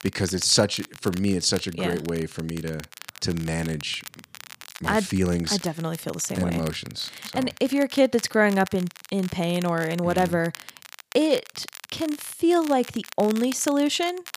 because it's such for me. It's such a great yeah. way for me to to manage my I'd, feelings. I definitely feel the same and way. Emotions, so. and if you are a kid that's growing up in in pain or in whatever, mm-hmm. it can feel like the only solution,